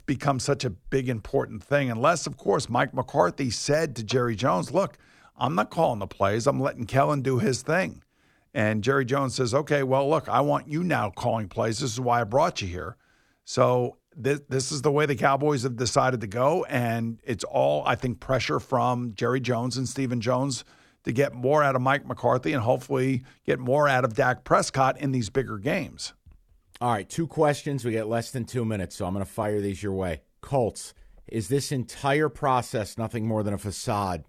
become such a big important thing. Unless, of course, Mike McCarthy said to Jerry Jones, "Look, I'm not calling the plays. I'm letting Kellen do his thing," and Jerry Jones says, "Okay, well, look, I want you now calling plays. This is why I brought you here. So this this is the way the Cowboys have decided to go, and it's all I think pressure from Jerry Jones and Stephen Jones to get more out of Mike McCarthy and hopefully get more out of Dak Prescott in these bigger games." All right, two questions. We get less than two minutes, so I'm going to fire these your way. Colts, is this entire process nothing more than a facade